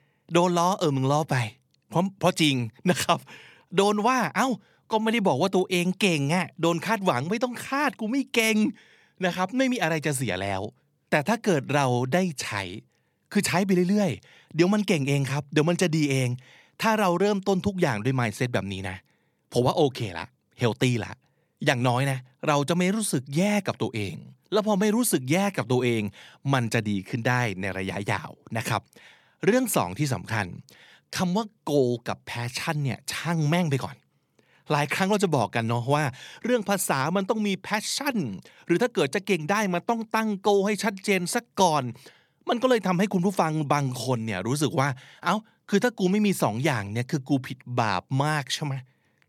ดนล้อเออมึงล้อไปเพราะจริงนะครับโดนว่าเอ้าก็ไม่ได้บอกว่าตัวเองเก่งะ่ะโดนคาดหวังไม่ต้องคาดกูไม่เก่งนะครับไม่มีอะไรจะเสียแล้วแต่ถ้าเกิดเราได้ใช้คือใช้ไปเรื่อยๆเดี๋ยวมันเก่งเองครับเดี๋ยวมันจะดีเองถ้าเราเริ่มต้นทุกอย่างด้วย m i n ์เซตแบบนี้นะผมว่าโอเคละเฮลต้ Healthy ละอย่างน้อยนะเราจะไม่รู้สึกแย่ก,กับตัวเองแล้วพอไม่รู้สึกแย่ก,กับตัวเองมันจะดีขึ้นได้ในระยะยาวนะครับเรื่องสองที่สำคัญคำว่าโกกับแพชชั่นเนี่ยช่างแม่งไปก่อนหลายครั้งเราจะบอกกันเนาะว่าเรื่องภาษามันต้องมีแพชชั่นหรือถ้าเกิดจะเก่งได้มันต้องตั้งโกให้ชัดเจนสักก่อนมันก็เลยทําให้คุณผู้ฟังบางคนเนี่ยรู้สึกว่าเอา้าคือถ้ากูไม่มี2ออย่างเนี่ยคือกูผิดบาปมากใช่ไหมเ